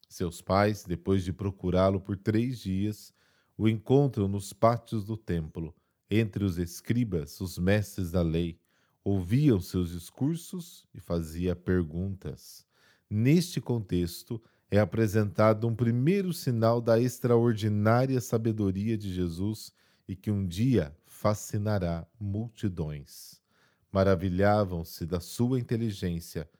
Seus pais, depois de procurá-lo por três dias, o encontram nos pátios do templo, entre os escribas, os mestres da lei. Ouviam seus discursos e faziam perguntas. Neste contexto é apresentado um primeiro sinal da extraordinária sabedoria de Jesus. E que um dia fascinará multidões. Maravilhavam-se da sua inteligência